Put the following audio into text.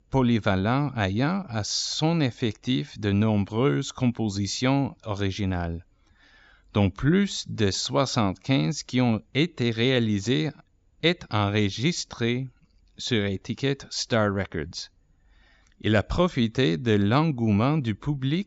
polyvalent ayant à son effectif de nombreuses compositions originales, dont plus de 75 qui ont été réalisées et enregistrées sur l'étiquette Star Records. Il a profité de l'engouement du